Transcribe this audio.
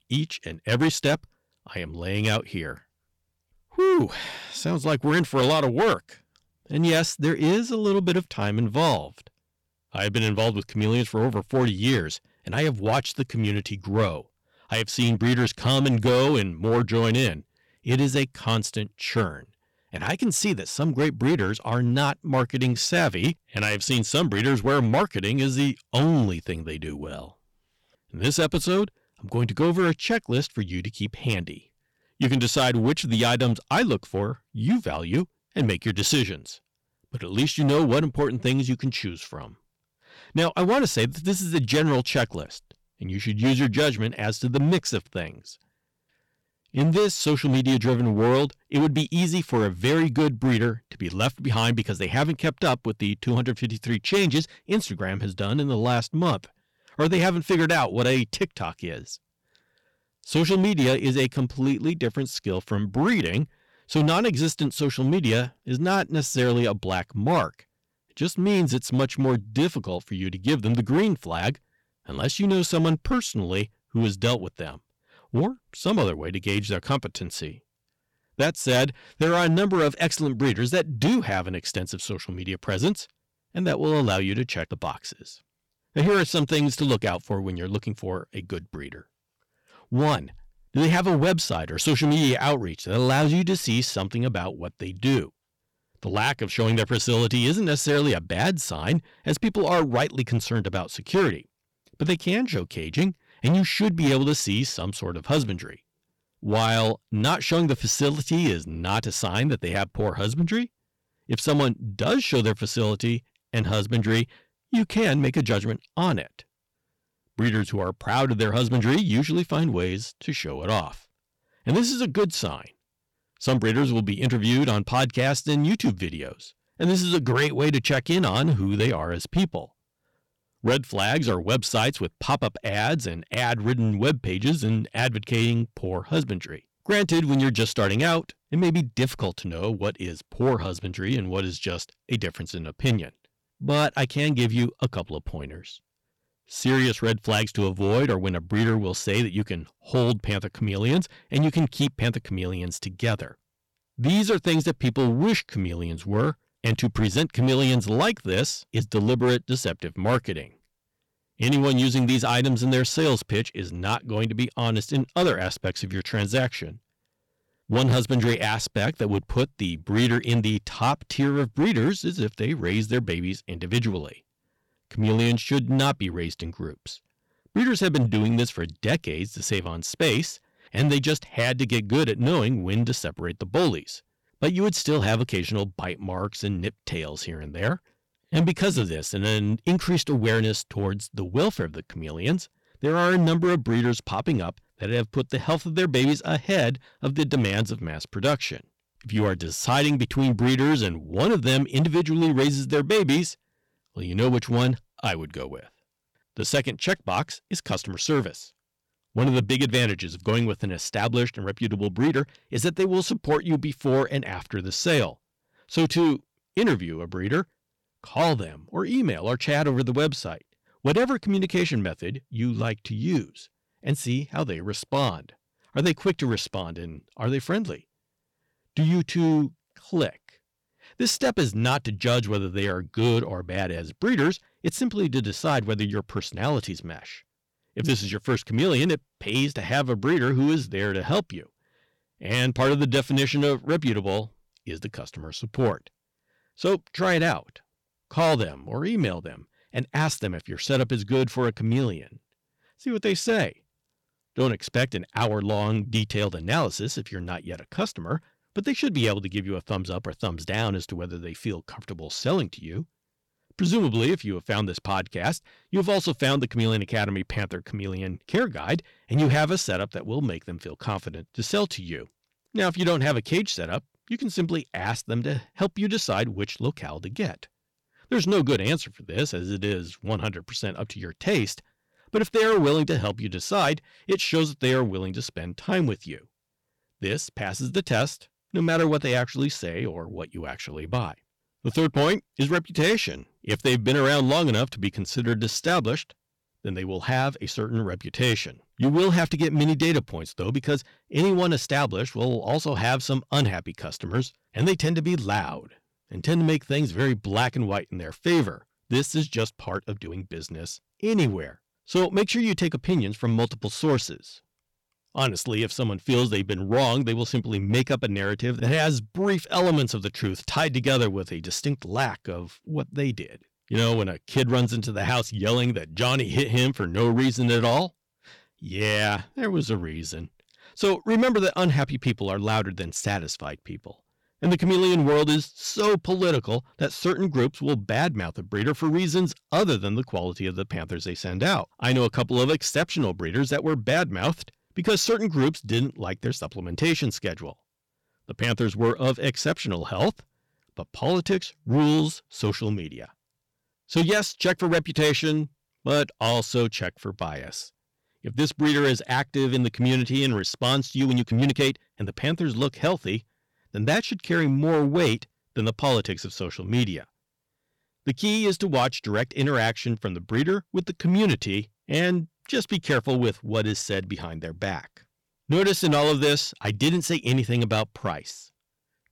each and every step, I am laying out here. Whew, sounds like we're in for a lot of work. And yes, there is a little bit of time involved. I have been involved with chameleons for over 40 years, and I have watched the community grow. I have seen breeders come and go, and more join in. It is a constant churn, and I can see that some great breeders are not marketing savvy, and I have seen some breeders where marketing is the only thing they do well. In this episode, I'm going to go over a checklist for you to keep handy. You can decide which of the items I look for you value and make your decisions. But at least you know what important things you can choose from. Now, I want to say that this is a general checklist, and you should use your judgment as to the mix of things. In this social media driven world, it would be easy for a very good breeder to be left behind because they haven't kept up with the 253 changes Instagram has done in the last month, or they haven't figured out what a TikTok is. Social media is a completely different skill from breeding, so non existent social media is not necessarily a black mark. It just means it's much more difficult for you to give them the green flag unless you know someone personally who has dealt with them, or some other way to gauge their competency. That said, there are a number of excellent breeders that do have an extensive social media presence and that will allow you to check the boxes. Now here are some things to look out for when you're looking for a good breeder. 1. Do they have a website or social media outreach that allows you to see something about what they do? The lack of showing their facility isn't necessarily a bad sign, as people are rightly concerned about security, but they can show caging, and you should be able to see some sort of husbandry. While not showing the facility is not a sign that they have poor husbandry, if someone does show their facility and husbandry, you can make a judgment on it. Breeders who are proud of their husbandry usually find ways to show it off. And this is a good sign. Some breeders will be interviewed on podcasts and YouTube videos. And this is a great way to check in on who they are as people. Red flags are websites with pop up ads and ad ridden web pages and advocating poor husbandry. Granted, when you're just starting out, it may be difficult to know what is poor husbandry and what is just a difference in opinion. But I can give you a couple of pointers. Serious red flags to avoid are when a breeder will say that you can hold panther chameleons and you can keep panther chameleons together. These are things that people wish chameleons were, and to present chameleons like this is deliberate, deceptive marketing. Anyone using these items in their sales pitch is not going to be honest in other aspects of your transaction. One husbandry aspect that would put the breeder in the top tier of breeders is if they raise their babies individually chameleons should not be raised in groups breeders have been doing this for decades to save on space and they just had to get good at knowing when to separate the bullies but you would still have occasional bite marks and nip tails here and there and because of this and an increased awareness towards the welfare of the chameleons there are a number of breeders popping up that have put the health of their babies ahead of the demands of mass production if you are deciding between breeders and one of them individually raises their babies well you know which one I would go with. The second checkbox is customer service. One of the big advantages of going with an established and reputable breeder is that they will support you before and after the sale. So to interview a breeder, call them or email or chat over the website. Whatever communication method you like to use and see how they respond. Are they quick to respond and are they friendly? Do you to click. This step is not to judge whether they are good or bad as breeders. It's simply to decide whether your personalities mesh. If this is your first chameleon, it pays to have a breeder who is there to help you. And part of the definition of reputable is the customer support. So try it out. Call them or email them and ask them if your setup is good for a chameleon. See what they say. Don't expect an hour long detailed analysis if you're not yet a customer, but they should be able to give you a thumbs up or thumbs down as to whether they feel comfortable selling to you. Presumably, if you have found this podcast, you have also found the Chameleon Academy Panther Chameleon Care Guide, and you have a setup that will make them feel confident to sell to you. Now, if you don't have a cage setup, you can simply ask them to help you decide which locale to get. There's no good answer for this, as it is 100% up to your taste, but if they are willing to help you decide, it shows that they are willing to spend time with you. This passes the test, no matter what they actually say or what you actually buy. The third point is reputation. If they've been around long enough to be considered established, then they will have a certain reputation. You will have to get many data points, though, because anyone established will also have some unhappy customers, and they tend to be loud and tend to make things very black and white in their favor. This is just part of doing business anywhere. So make sure you take opinions from multiple sources. Honestly, if someone feels they've been wrong, they will simply make up a narrative that has brief elements of the truth tied together with a distinct lack of what they did. You know, when a kid runs into the house yelling that Johnny hit him for no reason at all? Yeah, there was a reason. So remember that unhappy people are louder than satisfied people. And the chameleon world is so political that certain groups will badmouth a breeder for reasons other than the quality of the panthers they send out. I know a couple of exceptional breeders that were badmouthed. Because certain groups didn't like their supplementation schedule. The Panthers were of exceptional health, but politics rules social media. So, yes, check for reputation, but also check for bias. If this breeder is active in the community and responds to you when you communicate, and the Panthers look healthy, then that should carry more weight than the politics of social media. The key is to watch direct interaction from the breeder with the community and just be careful with what is said behind their back. Notice in all of this, I didn't say anything about price.